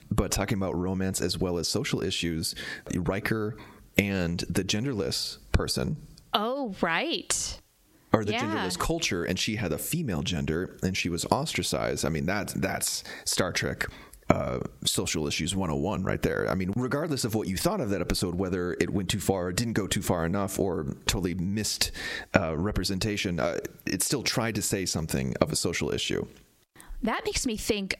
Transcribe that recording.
but talking about romance as well as social issues, Riker. And the genderless person. Oh, right. Or the yeah. genderless culture, and she had a female gender and she was ostracized. I mean, that, that's Star Trek uh, Social Issues 101 right there. I mean, regardless of what you thought of that episode, whether it went too far, or didn't go too far enough, or totally missed uh, representation, uh, it still tried to say something of a social issue. That makes me think